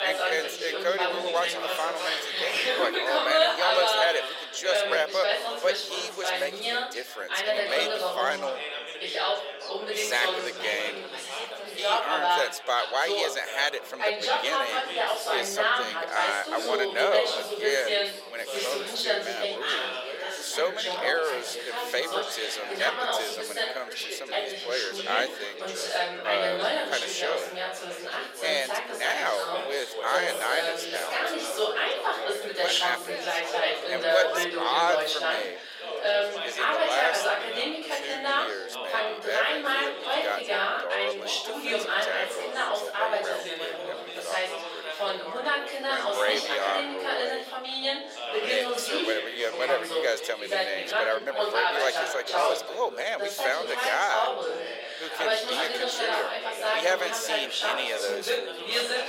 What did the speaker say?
And and, and Cody, we were watching the final minutes of the game and you were like, Oh, man, he almost had it. If we could just wrap up. But he was making a difference and he made the final. Sack of the game. He earns that spot. Why he hasn't had it from the beginning is something I, I want to know again when it comes to Matt Rule. So many errors in favoritism, nepotism when it comes to some of these players, I think, uh, kind of showed. And now with Ioannidis out, what happens? And what's odd for me is in the last. Two years, maybe, every year we've gotten a darling defensive tackle who was a late round pick that we thought was pretty good. right Bravion Roy, Nix, or whatever you know, whatever, you guys tell me the names, but I remember Bra- you're like it's like, oh it's, oh man, we found a guy who can be a contributor. We haven't seen any of those fools